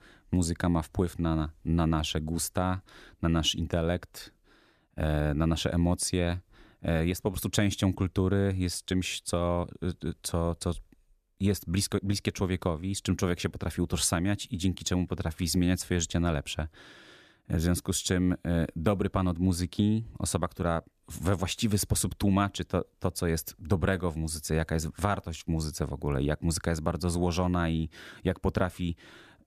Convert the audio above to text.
Muzyka ma wpływ na, na nasze gusta, na nasz intelekt, na nasze emocje. Jest po prostu częścią kultury, jest czymś, co. co, co jest blisko, bliskie człowiekowi, z czym człowiek się potrafi utożsamiać i dzięki czemu potrafi zmieniać swoje życie na lepsze. W związku z czym e, dobry pan od muzyki, osoba, która we właściwy sposób tłumaczy to, to, co jest dobrego w muzyce, jaka jest wartość w muzyce w ogóle, jak muzyka jest bardzo złożona i jak potrafi